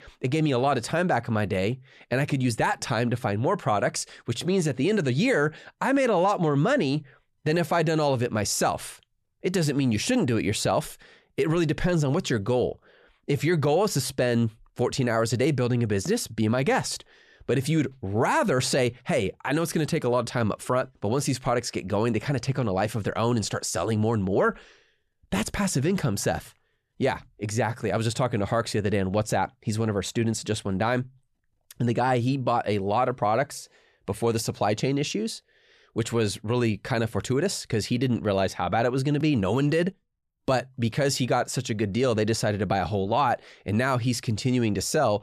it gave me a lot of time back in my day. And I could use that time to find more products, which means at the end of the year, I made a lot more money than if I'd done all of it myself. It doesn't mean you shouldn't do it yourself. It really depends on what's your goal. If your goal is to spend 14 hours a day building a business, be my guest. But if you'd rather say, hey, I know it's gonna take a lot of time up front, but once these products get going, they kind of take on a life of their own and start selling more and more. That's passive income, Seth. Yeah, exactly. I was just talking to Harks the other day on WhatsApp. He's one of our students, just one dime. And the guy, he bought a lot of products before the supply chain issues, which was really kind of fortuitous because he didn't realize how bad it was gonna be. No one did. But because he got such a good deal, they decided to buy a whole lot. And now he's continuing to sell